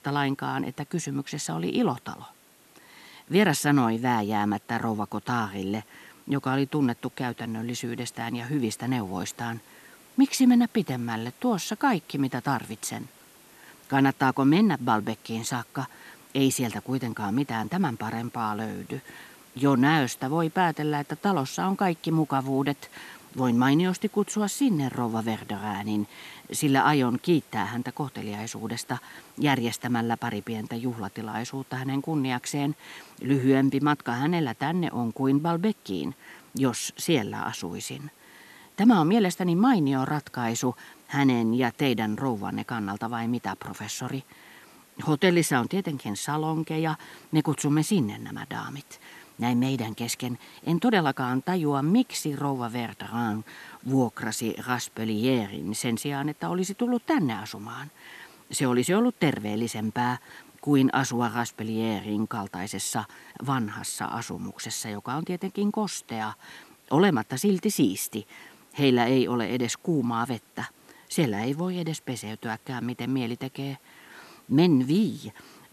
lainkaan, että kysymyksessä oli ilotalo. Vieras sanoi vääjäämättä Rovako taahille, joka oli tunnettu käytännöllisyydestään ja hyvistä neuvoistaan. Miksi mennä pitemmälle? Tuossa kaikki mitä tarvitsen. Kannattaako mennä Balbeckiin saakka, ei sieltä kuitenkaan mitään tämän parempaa löydy. Jo näöstä voi päätellä, että talossa on kaikki mukavuudet. Voin mainiosti kutsua sinne Rova Verderäänin, sillä aion kiittää häntä kohteliaisuudesta järjestämällä pari pientä juhlatilaisuutta hänen kunniakseen. Lyhyempi matka hänellä tänne on kuin Balbekkiin, jos siellä asuisin. Tämä on mielestäni mainio ratkaisu hänen ja teidän rouvanne kannalta, vai mitä professori? Hotellissa on tietenkin salonkeja, me kutsumme sinne nämä daamit. Näin meidän kesken en todellakaan tajua, miksi Rouva Vertaan vuokrasi Raspellierin sen sijaan, että olisi tullut tänne asumaan. Se olisi ollut terveellisempää kuin asua Raspellierin kaltaisessa vanhassa asumuksessa, joka on tietenkin kostea, olematta silti siisti. Heillä ei ole edes kuumaa vettä. Siellä ei voi edes peseytyäkään, miten mieli tekee. Men vii,